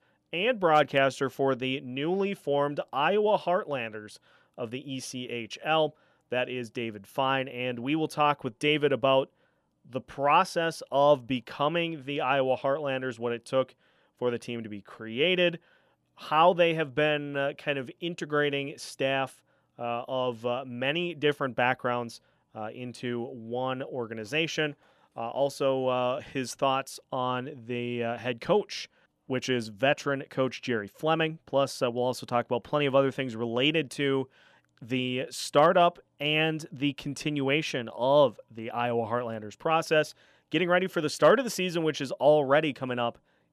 and broadcaster for the newly formed Iowa Heartlanders of the ECHL. That is David Fine, and we will talk with David about. The process of becoming the Iowa Heartlanders, what it took for the team to be created, how they have been uh, kind of integrating staff uh, of uh, many different backgrounds uh, into one organization. Uh, also, uh, his thoughts on the uh, head coach, which is veteran coach Jerry Fleming. Plus, uh, we'll also talk about plenty of other things related to. The startup and the continuation of the Iowa Heartlanders process, getting ready for the start of the season, which is already coming up